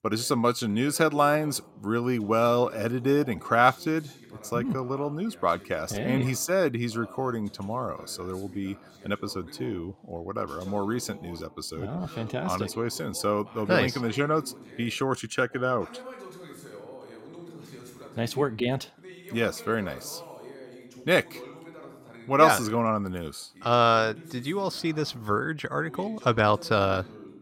but it's just a bunch of news headlines, really well edited and crafted. It's like mm. a little news broadcast. Hey. And he said he's recording tomorrow, so there will be an episode two or whatever, a more recent news episode, oh, fantastic, on its way soon. So there'll nice. be a link in the show notes. Be sure to check it out. Nice work, Gant. Yes, very nice, Nick. What yeah. else is going on in the news? Uh, Did you all see this Verge article about? uh